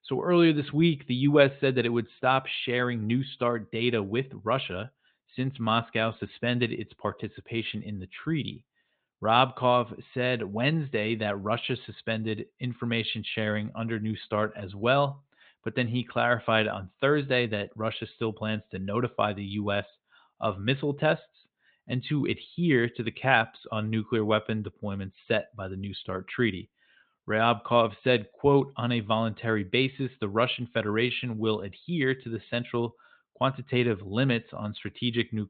So earlier this week, the U.S. said that it would stop sharing New START data with Russia since Moscow suspended its participation in the treaty. Robkov said Wednesday that Russia suspended information sharing under New START as well, but then he clarified on Thursday that Russia still plans to notify the U.S. of missile tests and to adhere to the caps on nuclear weapon deployments set by the New START treaty. Ryabkov said quote on a voluntary basis the Russian Federation will adhere to the central quantitative limits on strategic